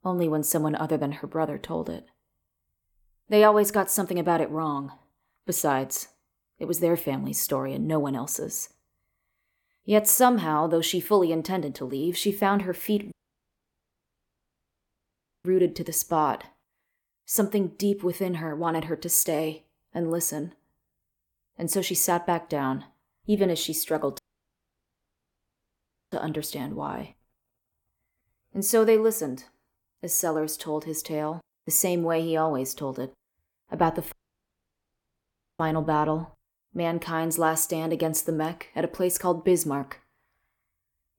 only when someone other than her brother told it. They always got something about it wrong. Besides, it was their family's story and no one else's. Yet somehow, though she fully intended to leave, she found her feet rooted to the spot. Something deep within her wanted her to stay and listen. And so she sat back down, even as she struggled to understand why. And so they listened, as Sellers told his tale, the same way he always told it, about the final battle. Mankind's last stand against the Mech at a place called Bismarck.